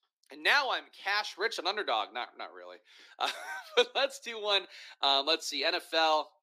and now I'm cash rich and underdog. Not, not really, uh, but let's do one. Uh, let's see NFL.